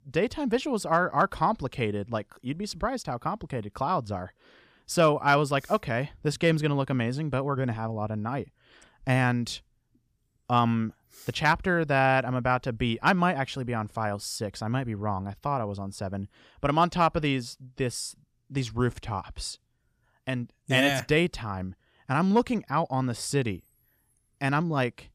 daytime visuals are, are complicated. Like you'd be surprised how complicated clouds are. So I was like, okay, this game's gonna look amazing, but we're gonna have a lot of night. And um the chapter that I'm about to be, I might actually be on file six. I might be wrong. I thought I was on seven, but I'm on top of these this these rooftops and yeah. and it's daytime and I'm looking out on the city and I'm like,